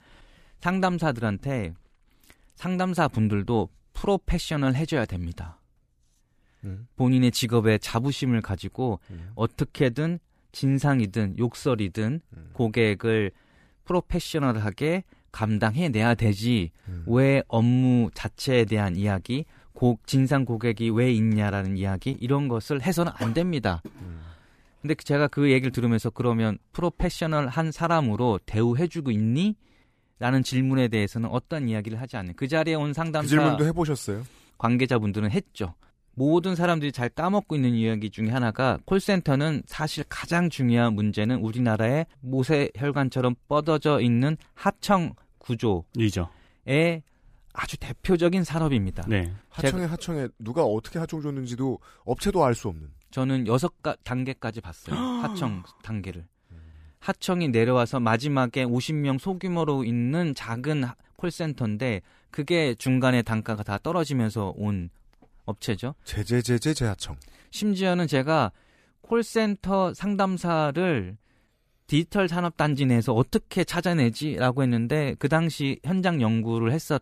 상담사들한테 상담사분들도 프로페셔널 해줘야 됩니다 음. 본인의 직업에 자부심을 가지고 음. 어떻게든 진상이든 욕설이든 음. 고객을 프로페셔널하게 감당해 내야 되지 음. 왜 업무 자체에 대한 이야기 곡 진상 고객이 왜 있냐라는 이야기 이런 것을 해서는 안 됩니다. 음. 근데 제가 그 얘기를 들으면서 그러면 프로페셔널한 사람으로 대우해주고 있니?라는 질문에 대해서는 어떤 이야기를 하지 않는 그 자리에 온 상담사. 그 질문도 해보셨어요? 관계자분들은 했죠. 모든 사람들이 잘 까먹고 있는 이야기 중에 하나가 콜센터는 사실 가장 중요한 문제는 우리나라의 모세혈관처럼 뻗어져 있는 하청 구조에 아주 대표적인 산업입니다. 네. 하청에 하청에 누가 어떻게 하청줬는지도 업체도 알수 없는. 저는 여섯 단계까지 봤어요. 하청 단계를. 하청이 내려와서 마지막에 50명 소규모로 있는 작은 콜센터인데 그게 중간에 단가가 다 떨어지면서 온 업체죠. 제제제제 제하청. 심지어는 제가 콜센터 상담사를 디지털 산업단지 내에서 어떻게 찾아내지? 라고 했는데 그 당시 현장 연구를